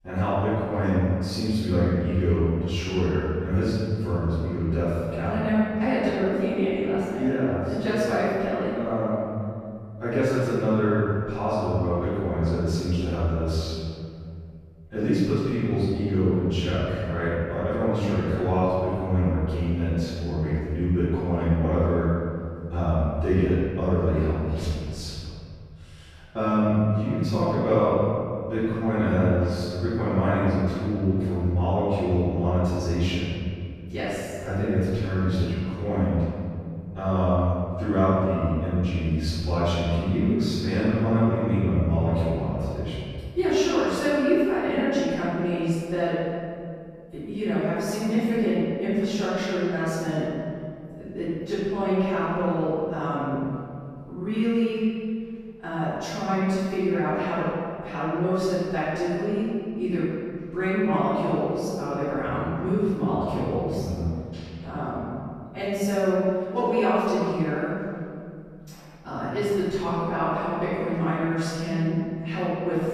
and how Bitcoin seems to be like an ego destroyer. You know, his firm is Ego Death Capital. I know. I had dinner with he and Andy last night. Yeah. And so Jeff's it, wife, Kelly. Um, I guess that's another positive about Bitcoin is that it seems to have this, at least puts people's ego in check, right? Uh, everyone that's tried to co-opt Bitcoin or game it or make the new Bitcoin, whatever, um, they get utterly humbled, so. Um, you talk about Bitcoin as, or Bitcoin mining as a tool for molecule monetization. Yes. I think that's a term you said you coined um, throughout the energy supply chain. Can you expand upon that? What do you mean by molecule monetization? Yeah, sure. So you've got energy companies that, you know, have significant infrastructure investment, deploying capital, um, really. Uh, trying to figure out how to how to most effectively either bring molecules out of the ground, move molecules, mm-hmm. um, and so what we often hear uh, is the talk about how Bitcoin miners can help with